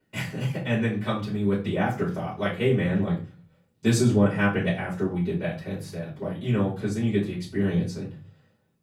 and then come to me with the afterthought, like, hey, man, like this is what happened after we did that 10 step like you know because then you get the experience and